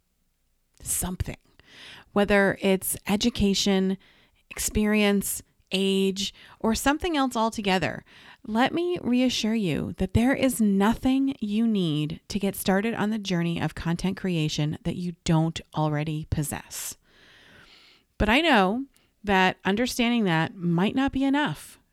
something, whether it's education, experience, age, or something else altogether. Let me reassure you that there is nothing you need to get started on the journey of content creation that you don't already possess. But I know that understanding that might not be enough.